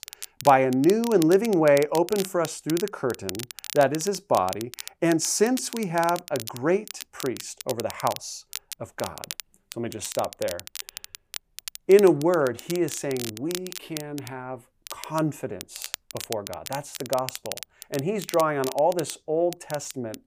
by a new and living way open for us through the curtain, that is his body, and since we have a great priest over the house of God. So let me just stop there. In a word, he is saying we can have confidence before God. That's the gospel. And he's drawing on all this Old Testament